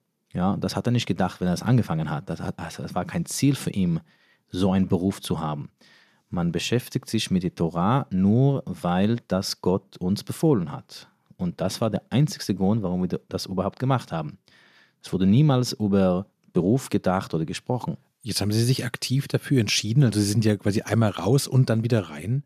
Ja, das hat er nicht gedacht, wenn er es angefangen hat. Das, hat also das war kein Ziel für ihn, so einen Beruf zu haben. Man beschäftigt sich mit der Tora nur, weil das Gott uns befohlen hat. Und das war der einzige Grund, warum wir das überhaupt gemacht haben. Es wurde niemals über Beruf gedacht oder gesprochen. Jetzt haben sie sich aktiv dafür entschieden, also sie sind ja quasi einmal raus und dann wieder rein.